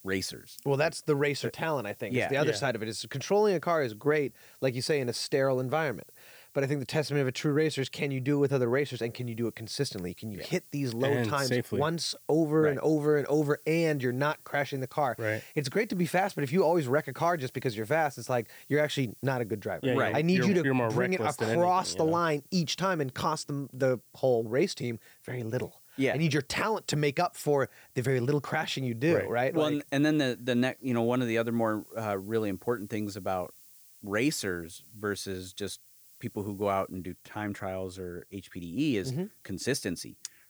racers. Well, that's like, the racer the, talent, I think. Yeah, the other yeah. side of it is controlling a car is great, like you say, in a sterile environment. But I think the testament of a true racer is can you do it with other racers, and can you do it consistently? Can you yeah. hit these low and times safely. once over right. and over and over, and you're not crashing the car. Right. It's great to be fast, but if you always wreck a car just because you're fast, it's like, you're actually not a good driver. Yeah, right. yeah. I need you're, you to bring it across anything, the you know? line each time and cost them the whole race team very little. Yeah. I need your talent to make up for the very little crashing you do, right? right? Well, like, and, and then the the next, you know, one of the other more uh, really important things about racers versus just people who go out and do time trials or HPDE is mm-hmm. consistency.